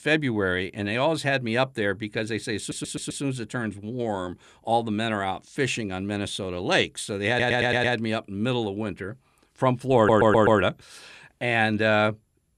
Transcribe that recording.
February. And they always had me up there because they say, as soon as it turns warm, all the men are out fishing on Minnesota lakes. So they had me up in the middle of winter from Florida. And, uh,